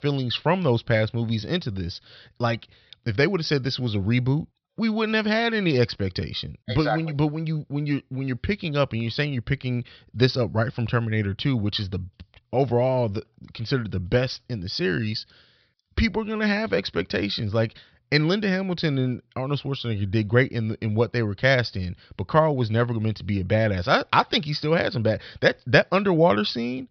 feelings from those past movies into this like if they would have said this was a reboot we wouldn't have had any expectation, exactly. but when you, but when you, when you, when you're picking up and you're saying you're picking this up right from Terminator 2, which is the overall the, considered the best in the series, people are gonna have expectations. Like, and Linda Hamilton and Arnold Schwarzenegger did great in the, in what they were cast in, but Carl was never meant to be a badass. I, I think he still has some bad that that underwater scene